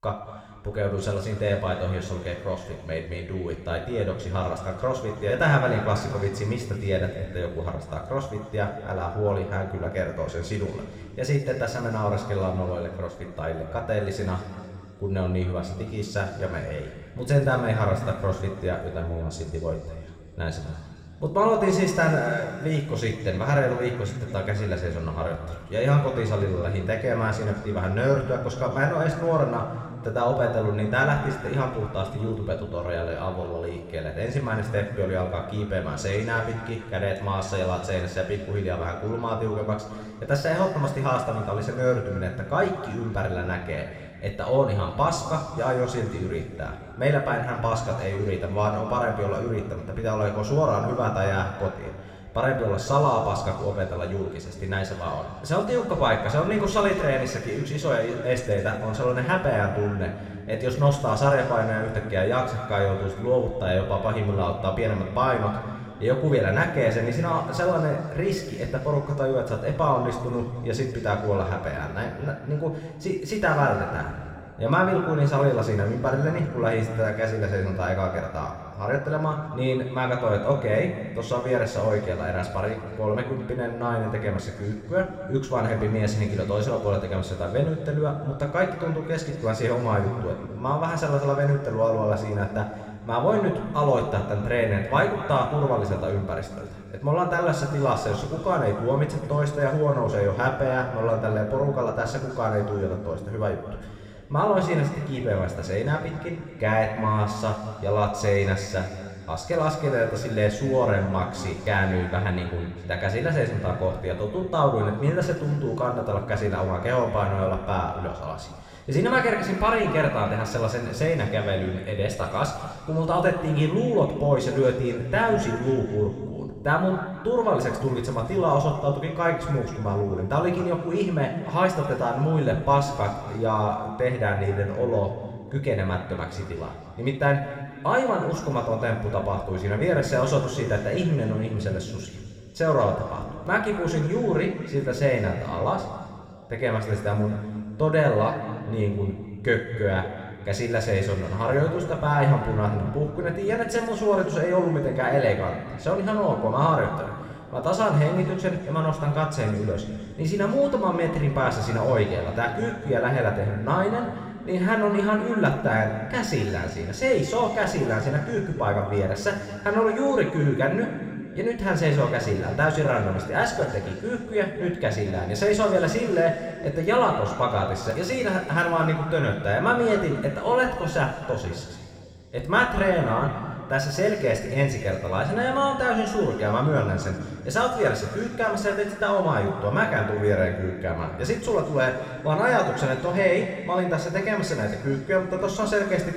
Pukeudun sellaisiin T-paitoihin, jossa lukee CrossFit made me do it tai tiedoksi harrastan CrossFitia. Ja tähän väliin klassikko vitsi, mistä tiedät, että joku harrastaa CrossFitia? Älä huoli, hän kyllä kertoo sen sinulle. Ja sitten tässä me naureskellaan noloille CrossFittaille kateellisina, kun ne on niin hyvässä tikissä ja me ei. Mutta sentään me ei harrasta crossfittiä, joten me ollaan silti voittajia. Näin se vaan on. Mutta mä aloitin siis tämän viikko sitten, vähän reilu viikko sitten, tai käsillä seisonnan harjoittelu. Ja ihan kotisalilla lähdin tekemään, siinä piti vähän nöyrtyä, koska mä en oo edes nuorena tätä opetellut, niin tää lähti sitten ihan puhtaasti youtube tutorialle avulla liikkeelle. Et ensimmäinen steppi oli alkaa kiipeämään seinää pitkin, kädet maassa, jalat seinässä ja pikkuhiljaa vähän kulmaa tiukemmaksi. Ja tässä ehdottomasti haastavinta oli se nöyrtyminen, että kaikki ympärillä näkee, että on ihan paska ja aion silti yrittää. Meillä hän paskat ei yritä, vaan on parempi olla yrittämättä. Pitää olla joko suoraan hyvä tai jää kotiin. Parempi olla salaa paska kuin opetella julkisesti, näin se vaan on. Se on tiukka paikka, se on niinku salitreenissäkin yksi isoja esteitä, on sellainen häpeän tunne, että jos nostaa sarjapainoja yhtäkkiä jaksakkaan, joutuu sitten luovuttaa ja jopa pahimmillaan ottaa pienemmät painot, ja joku vielä näkee sen, niin siinä on sellainen riski, että porukka tajuaa, että sä oot epäonnistunut, ja sit pitää kuolla häpeään. Näin, nä, niin kuin, si, sitä vältetään. Ja mä vilkuilin salilla siinä ympärilleni, kun lähdin sitä käsillä seisontaa ekaa kertaa harjoittelemaan, niin mä katsoin, että okei, tuossa on vieressä oikealla eräs pari kolmekymppinen nainen tekemässä kyykkyä, yksi vanhempi mieshenkilö toisella puolella tekemässä jotain venyttelyä, mutta kaikki tuntuu keskittyvän siihen omaan juttuun, että mä oon vähän sellaisella venyttelyalueella siinä, että mä voin nyt aloittaa tämän treenin, että vaikuttaa turvalliselta ympäristöltä. Että me ollaan tällässä tilassa, jossa kukaan ei tuomitse toista ja huonous ei ole häpeä, me ollaan tälleen porukalla tässä, kukaan ei tuijota toista, hyvä juttu. Mä aloin siinä sitten kiipeämästä seinää pitkin, käet maassa, jalat seinässä, askel askeleelta silleen suoremmaksi käännyin vähän niin kuin sitä käsillä seisontaa kohti ja totuttauduin, että miltä se tuntuu kannatella käsillä omaa kehon painoa ja olla pää ylös alas. Ja siinä mä kerkesin pariin kertaan tehdä sellaisen seinäkävelyn edestakas, kun multa otettiinkin luulot pois ja lyötiin täysin luukurkkuun. Tää mun turvalliseksi tulkitsema tila osoittautui kaikeksi muuksi kuin mä luulin. Tää olikin joku ihme, haistatetaan muille paskat ja tehdään niiden olo kykenemättömäksi tilaa. Nimittäin aivan uskomaton temppu tapahtui siinä vieressä ja osoitus siitä, että ihminen on ihmiselle susi. Seuraava tapahtui. Mä kipusin juuri siltä seinältä alas tekemästä sitä mun todella niin kuin, kökköä käsillä seisonnan harjoitusta, pää ihan punaisena puhkuin, ja tiedän, että se mun suoritus ei ollut mitenkään elegantti. Se on ihan ok, mä harjoittelen. Mä tasaan hengityksen, ja mä nostan katseeni ylös. Niin siinä muutaman metrin päässä siinä oikealla, tää kyykkyjä lähellä tehnyt nainen, niin hän on ihan yllättäen käsillään siinä. Se ei soo käsillään siinä kyykkypaikan vieressä. Hän on juuri kyykänny. Ja nyt hän seisoo käsillään täysin randomisti. Äsken teki kyykkyjä, nyt käsillään. Ja seisoo vielä silleen, että jalat on spagaatissa. Ja siinä hän vaan niin kuin tönöttää. Ja mä mietin, että oletko sä tosissasi? Että mä treenaan tässä selkeästi ensikertalaisena ja mä oon täysin surkea, mä myönnän sen. Ja sä oot vieressä kyykkäämässä ja teet sitä omaa juttua, mäkään tuun viereen kyykkäämään. Ja sit sulla tulee vaan ajatuksen, että no hei, mä olin tässä tekemässä näitä kyykkyjä, mutta tossa on selkeästi